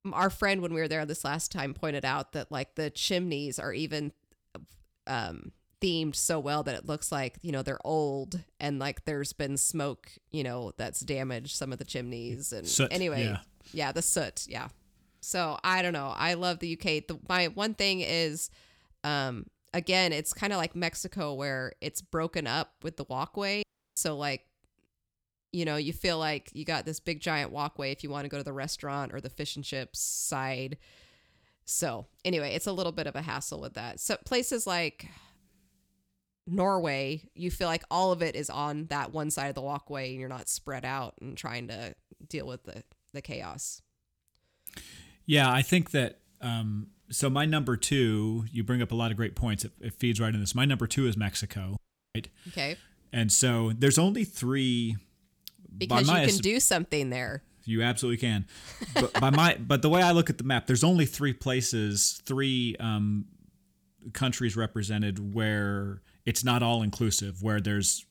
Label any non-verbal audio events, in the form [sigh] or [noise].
our friend when we were there this last time pointed out that like the chimneys are even um themed so well that it looks like you know they're old and like there's been smoke you know that's damaged some of the chimneys and soot, anyway yeah. yeah the soot yeah so i don't know i love the uk the, my one thing is um again it's kind of like mexico where it's broken up with the walkway so like you know, you feel like you got this big giant walkway if you want to go to the restaurant or the fish and chips side. So, anyway, it's a little bit of a hassle with that. So, places like Norway, you feel like all of it is on that one side of the walkway and you're not spread out and trying to deal with the, the chaos. Yeah, I think that. Um, so, my number two, you bring up a lot of great points. It, it feeds right into this. My number two is Mexico, right? Okay. And so, there's only three. Because by you my, can do something there, you absolutely can. [laughs] but by my, but the way I look at the map, there's only three places, three um, countries represented where it's not all inclusive. Where there's